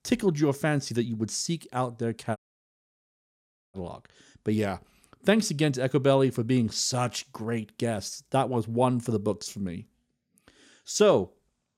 tickled your fancy, that you would seek out their catalog. But yeah, thanks again to Echo Belly for being such great guests. That was one for the books for me. So.